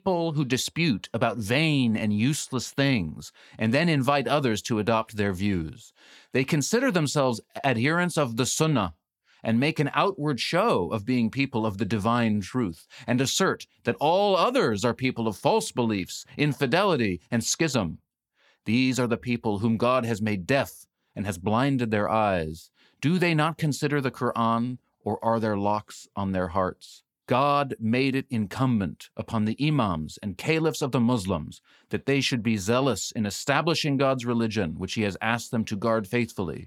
who dispute about vain and useless things, and then invite others to adopt their views. They consider themselves adherents of the Sunnah, and make an outward show of being people of the divine truth, and assert that all others are people of false beliefs, infidelity, and schism. These are the people whom God has made deaf and has blinded their eyes. Do they not consider the Quran? Or are there locks on their hearts? God made it incumbent upon the Imams and Caliphs of the Muslims that they should be zealous in establishing God's religion, which He has asked them to guard faithfully,